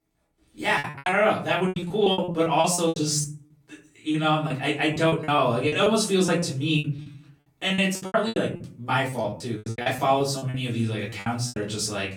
yeah i don't know that would be cool but also just you know i'm like i, I don't know like it almost feels like to me and it's partly like my fault too, because like I follow so many of these like accounts that are just like,